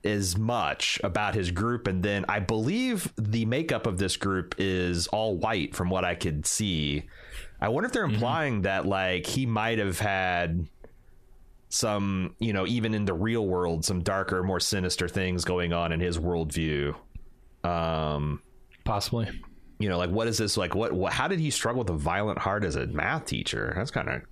as much about his group and then i believe the makeup of this group is all white from what i could see i wonder if they're mm-hmm. implying that like he might have had some you know even in the real world some darker more sinister things going on in his worldview um possibly you know like what is this like what, what how did he struggle with a violent heart as a math teacher that's kind of